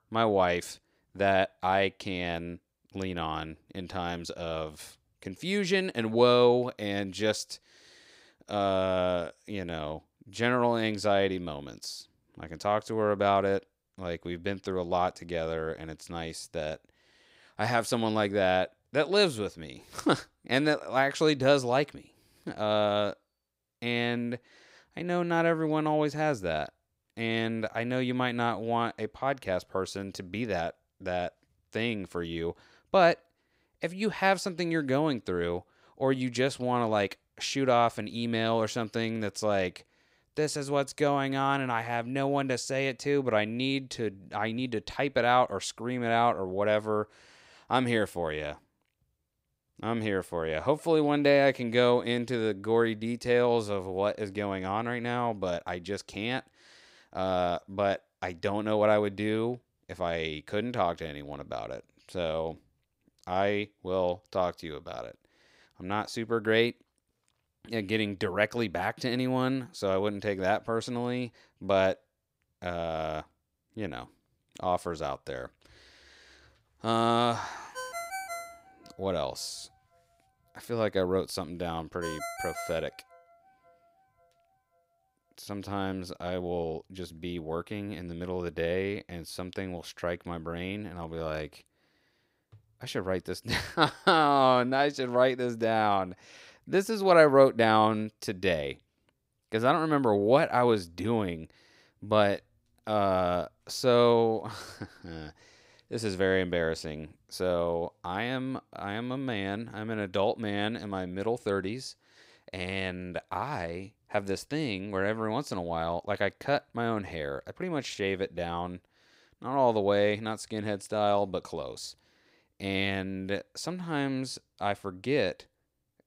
my wife that I can lean on in times of confusion and woe and just, uh, you know, general anxiety moments. I can talk to her about it. Like, we've been through a lot together, and it's nice that I have someone like that that lives with me and that actually does like me. Uh, and I know not everyone always has that and i know you might not want a podcast person to be that that thing for you but if you have something you're going through or you just want to like shoot off an email or something that's like this is what's going on and i have no one to say it to but i need to i need to type it out or scream it out or whatever i'm here for you i'm here for you hopefully one day i can go into the gory details of what is going on right now but i just can't uh, but I don't know what I would do if I couldn't talk to anyone about it. So I will talk to you about it. I'm not super great at getting directly back to anyone, so I wouldn't take that personally. But uh, you know, offers out there. Uh, what else? I feel like I wrote something down pretty prophetic. Sometimes I will just be working in the middle of the day, and something will strike my brain, and I'll be like, "I should write this down." oh, and I should write this down. This is what I wrote down today, because I don't remember what I was doing. But uh, so, this is very embarrassing. So I am, I am a man. I'm an adult man in my middle thirties, and I have this thing where every once in a while like I cut my own hair. I pretty much shave it down not all the way, not skinhead style, but close. And sometimes I forget